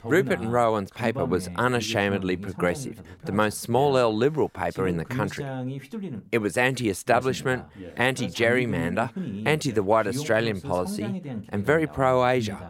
Rupert and Rowan's paper was unashamedly progressive, the most small L liberal paper in the country. It was anti establishment, anti gerrymander, anti the white Australian policy, and very pro Asia.